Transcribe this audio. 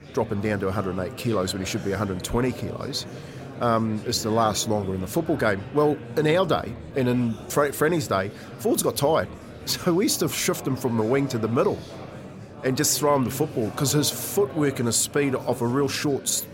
Dropping down to 108 kilos when he should be 120 kilos um, is to last longer in the football game. Well, in our day and in Franny's day, Ford's got tired. So we used to shift him from the wing to the middle and just throw him the football because his footwork and his speed off a real short